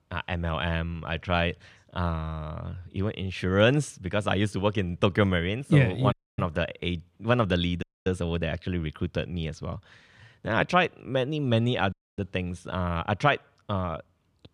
uh, MLM. I tried uh, even insurance because I used to work in Tokyo Marine, so yeah, yeah. one of the ag- one of the leaders over there actually recruited me as well. And I tried many many other things. Uh, I tried